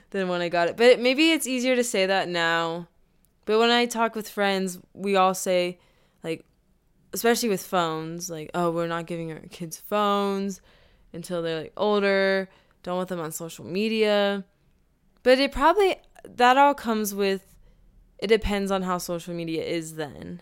than when i got it but it, maybe it's easier to say that now but when i talk with friends we all say like especially with phones like oh we're not giving our kids phones until they're like older don't want them on social media but it probably that all comes with it depends on how social media is then